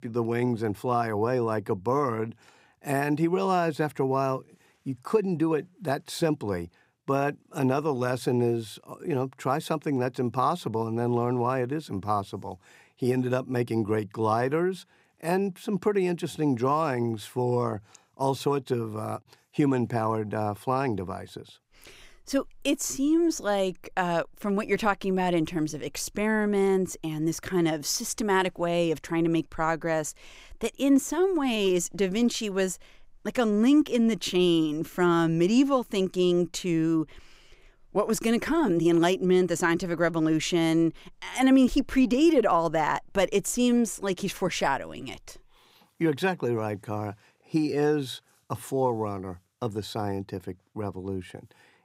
the wings, and fly away like a bird. And he realized after a while, you couldn't do it that simply. But another lesson is, you know, try something that's impossible, and then learn why it is impossible. He ended up making great gliders and some pretty interesting drawings for all sorts of uh, human powered uh, flying devices. So it seems like, uh, from what you're talking about in terms of experiments and this kind of systematic way of trying to make progress, that in some ways Da Vinci was like a link in the chain from medieval thinking to. What was going to come, the Enlightenment, the Scientific Revolution? And I mean, he predated all that, but it seems like he's foreshadowing it. You're exactly right, Cara. He is a forerunner of the Scientific Revolution.